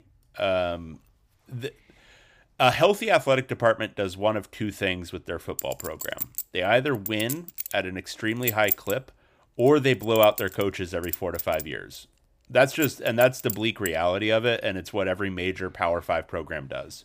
um the, a healthy athletic department does one of two things with their football program they either win at an extremely high clip or they blow out their coaches every four to five years. That's just, and that's the bleak reality of it. And it's what every major Power Five program does.